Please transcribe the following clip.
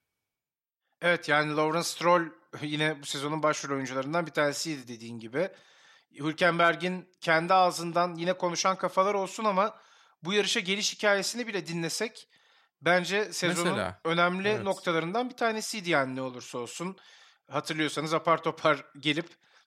Evet yani Lawrence Stroll yine bu sezonun başrol oyuncularından bir tanesiydi dediğin gibi. Hülkenberg'in kendi ağzından yine konuşan kafalar olsun ama bu yarışa geliş hikayesini bile dinlesek bence sezonun Mesela. önemli evet. noktalarından bir tanesiydi yani ne olursa olsun. Hatırlıyorsanız apar topar gelip